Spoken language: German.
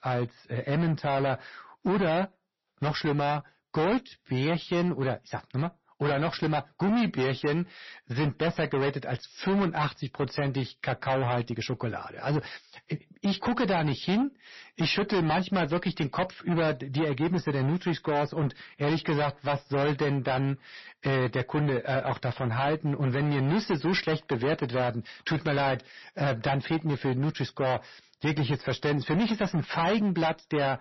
als... Als äh, Emmentaler oder noch schlimmer, Goldbärchen oder ich sag nochmal, oder noch schlimmer, Gummibärchen sind besser geratet als 85%ig kakaohaltige Schokolade. Also ich gucke da nicht hin. Ich schüttel manchmal wirklich den Kopf über die Ergebnisse der Nutri-Scores und ehrlich gesagt, was soll denn dann äh, der Kunde äh, auch davon halten? Und wenn mir Nüsse so schlecht bewertet werden, tut mir leid, äh, dann fehlt mir für den Nutri-Score jegliches Verständnis. Für mich ist das ein Feigenblatt der